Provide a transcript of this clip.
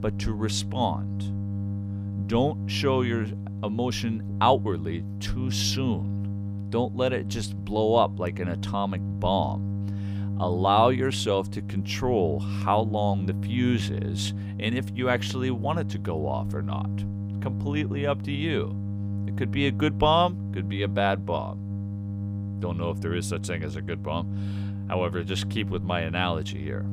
but to respond. Don't show your emotion outwardly too soon. Don't let it just blow up like an atomic bomb. Allow yourself to control how long the fuse is and if you actually want it to go off or not completely up to you. It could be a good bomb, could be a bad bomb. Don't know if there is such thing as a good bomb. However, just keep with my analogy here.